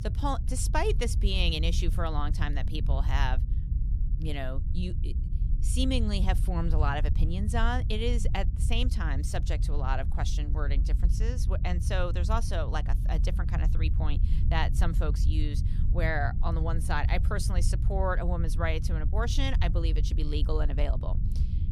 the po- despite this being an issue for a long time that people have, you know, you. It, Seemingly, have formed a lot of opinions on it, is at the same time subject to a lot of question wording differences. And so, there's also like a, a different kind of three point that some folks use where, on the one side, I personally support a woman's right to an abortion, I believe it should be legal and available.